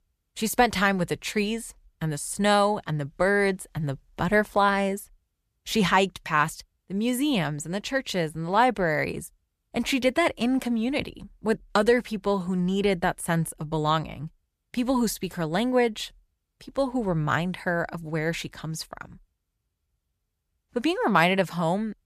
She spent time with the trees and the snow and the birds and the butterflies. She hiked past the museums and the churches and the libraries. And she did that in community with other people who needed that sense of belonging, people who speak her language, people who remind her of where she comes from. But being reminded of home